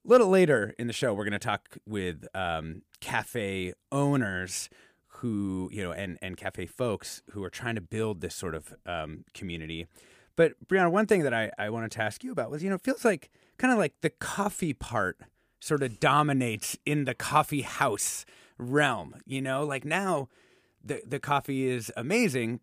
A little later in the show, we're going to talk with. Um, cafe owners who you know and and cafe folks who are trying to build this sort of um, community but brianna one thing that i i wanted to ask you about was you know it feels like kind of like the coffee part sort of dominates in the coffee house realm you know like now the the coffee is amazing